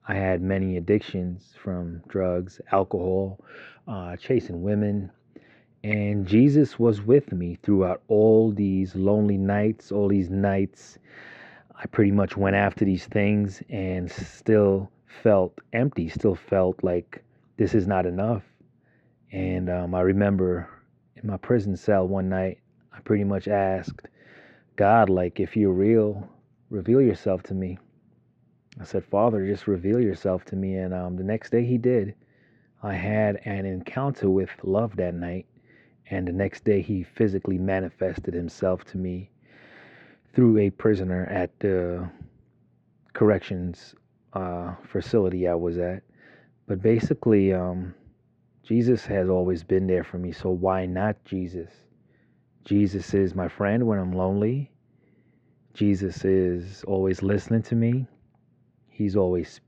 I had many addictions from drugs, alcohol, uh, chasing women, and Jesus was with me throughout all these lonely nights, all these nights. I pretty much went after these things and still felt empty, still felt like this is not enough. And um, I remember in my prison cell one night, I pretty much asked God, like, if you're real, reveal yourself to me. I said, Father, just reveal yourself to me. And um, the next day, He did. I had an encounter with love that night. And the next day, He physically manifested Himself to me. Through a prisoner at the corrections uh, facility I was at. But basically, um, Jesus has always been there for me. So, why not Jesus? Jesus is my friend when I'm lonely. Jesus is always listening to me. He's always